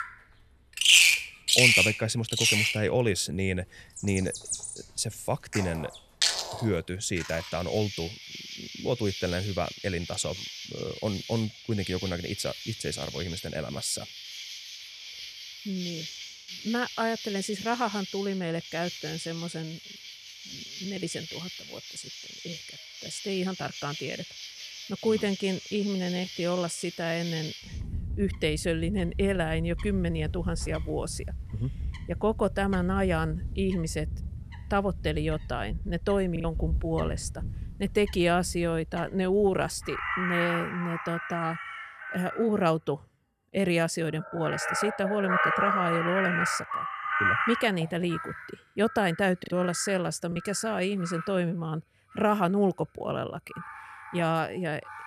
on, tai vaikka semmoista kokemusta ei olisi, niin, niin se faktinen, hyöty siitä, että on oltu, luotu itselleen hyvä elintaso, on, on kuitenkin joku itse, itseisarvo ihmisten elämässä. Niin. Mä ajattelen, siis rahahan tuli meille käyttöön semmoisen nelisen vuotta sitten ehkä. Tästä ei ihan tarkkaan tiedetä. No kuitenkin mm. ihminen ehti olla sitä ennen yhteisöllinen eläin jo kymmeniä tuhansia vuosia. Mm-hmm. Ja koko tämän ajan ihmiset tavoitteli jotain, ne toimi jonkun puolesta, ne teki asioita, ne uurasti, ne, ne tota, uhrautui eri asioiden puolesta, siitä huolimatta, että rahaa ei ollut olemassakaan. Kyllä. Mikä niitä liikutti? Jotain täytyy olla sellaista, mikä saa ihmisen toimimaan rahan ulkopuolellakin. Ja, ja,